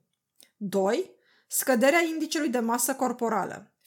2. Scăderea indicelui de masă corporală.